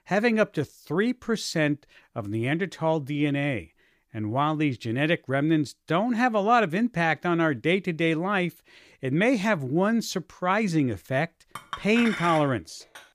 having up to 3% of Neanderthal DNA. And while these genetic remnants don't have a lot of impact on our day-to-day life, it may have one surprising effect, pain tolerance.